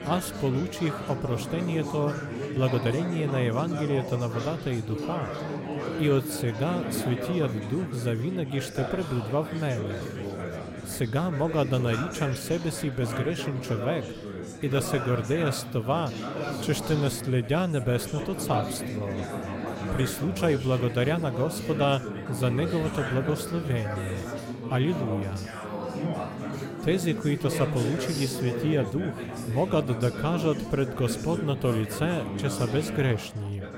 аз получих опростені то, благодарение на Евангелие та на водата та и духа, и от сега святият дух за винаги ще пребыдва в мене. Сега мога да наричам себе си безгрешен човек и да се гордея с това, че ще наследя небесното царство. При случай благодаря на Господа за Неговото благословение. Алилуя! Тези, които са получили Светия Дух, можуть докажати пред Господно то ліце, чи са безгрешні.